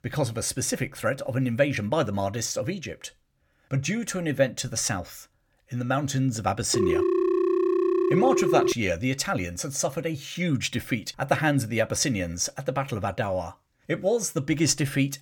because of a specific threat of an invasion by the Mardists of Egypt, but due to an event to the south, in the mountains of Abyssinia. In March of that year, the Italians had suffered a huge defeat at the hands of the Abyssinians at the Battle of Adawa. It was the biggest defeat